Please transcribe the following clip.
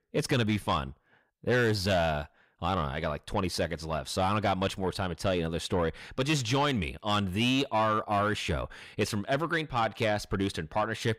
It's gonna be fun. There is, uh, well, I don't know, I got like twenty seconds left, so I don't got much more time to tell you another story. But just join me on the RR show. It's from Evergreen Podcast, produced in